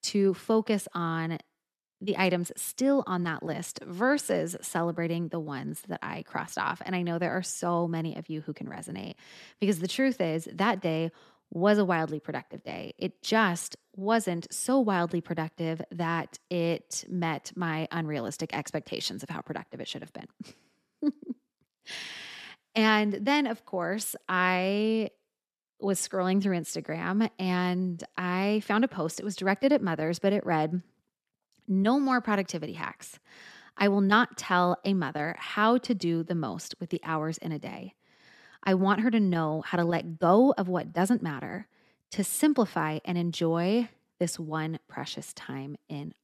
To focus on the items still on that list versus celebrating the ones that I crossed off. And I know there are so many of you who can resonate because the truth is that day was a wildly productive day. It just wasn't so wildly productive that it met my unrealistic expectations of how productive it should have been. and then, of course, I. Was scrolling through Instagram and I found a post. It was directed at mothers, but it read, No more productivity hacks. I will not tell a mother how to do the most with the hours in a day. I want her to know how to let go of what doesn't matter to simplify and enjoy this one precious time in